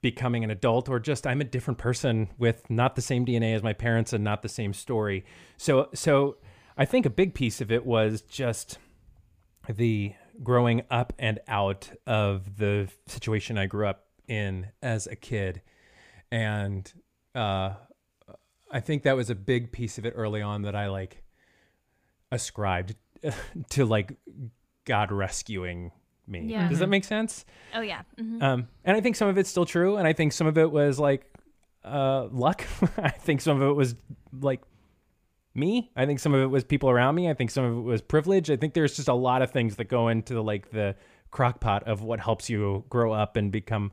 becoming an adult or just i'm a different person with not the same dna as my parents and not the same story so so i think a big piece of it was just the growing up and out of the situation i grew up in as a kid and uh I think that was a big piece of it early on that I, like, ascribed to, like, God rescuing me. Yeah. Mm-hmm. Does that make sense? Oh, yeah. Mm-hmm. Um, and I think some of it's still true. And I think some of it was, like, uh, luck. I think some of it was, like, me. I think some of it was people around me. I think some of it was privilege. I think there's just a lot of things that go into, like, the crockpot of what helps you grow up and become...